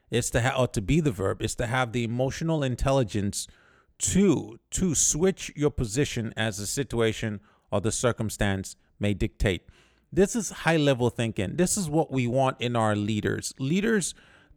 it's to have, or to be the verb is to have the emotional intelligence to to switch your position as the situation or the circumstance may dictate. This is high level thinking. This is what we want in our leaders. Leaders